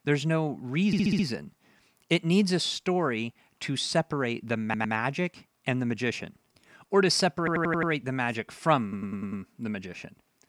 There's no reason. It needs a story to separate the magic and the magician or to separate the magic from the magician.